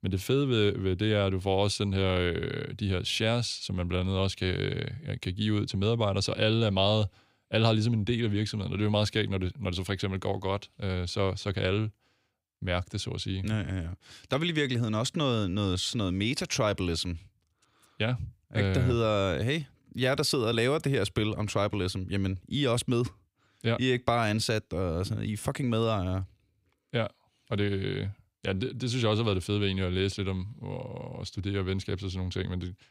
Men det fede ved det, det er, at du får også den her. Øh, de her shares, som man blandt andet også kan, øh, kan give ud til medarbejdere, så alle er meget alle har ligesom en del af virksomheden, og det er jo meget skægt, når det, når det så for eksempel går godt, øh, så, så kan alle mærke det, så at sige. Nej, ja, ja, ja. Der ville i virkeligheden også noget, noget, sådan noget metatribalism. Ja. Ikke, der øh... hedder, hey, jer der sidder og laver det her spil om tribalism, jamen, I er også med. Ja. I er ikke bare ansat, og altså, I er fucking med, ja. og det, ja, det, det, synes jeg også har været det fede ved egentlig at læse lidt om, og studere venskab og sådan nogle ting, men det,